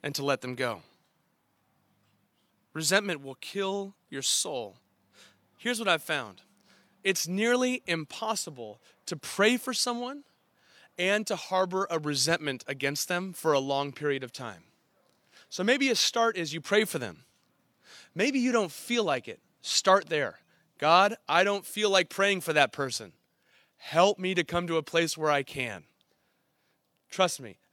And to let them go. Resentment will kill your soul. Here's what I've found it's nearly impossible to pray for someone and to harbor a resentment against them for a long period of time. So maybe a start is you pray for them. Maybe you don't feel like it. Start there. God, I don't feel like praying for that person. Help me to come to a place where I can. Trust me,